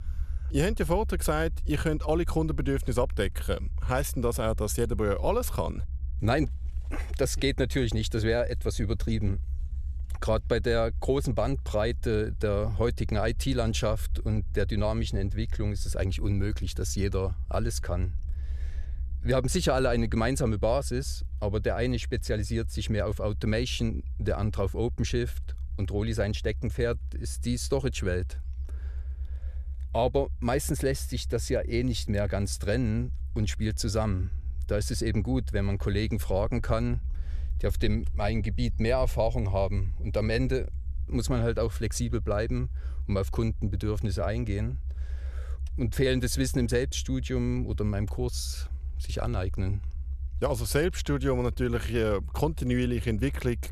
Ihr habt ja vorher gesagt, ihr könnt alle Kundenbedürfnisse abdecken. Heißt das auch, dass jeder bei alles kann? Nein, das geht natürlich nicht. Das wäre etwas übertrieben. Gerade bei der großen Bandbreite der heutigen IT-Landschaft und der dynamischen Entwicklung ist es eigentlich unmöglich, dass jeder alles kann. Wir haben sicher alle eine gemeinsame Basis, aber der eine spezialisiert sich mehr auf Automation, der andere auf OpenShift und Roli sein Steckenpferd ist die Storage-Welt. Aber meistens lässt sich das ja eh nicht mehr ganz trennen und spielt zusammen. Da ist es eben gut, wenn man Kollegen fragen kann die auf dem eigenen Gebiet mehr Erfahrung haben. Und am Ende muss man halt auch flexibel bleiben um auf Kundenbedürfnisse eingehen und fehlendes Wissen im Selbststudium oder in meinem Kurs sich aneignen. Ja, also Selbststudium und natürlich äh, kontinuierliche Entwicklung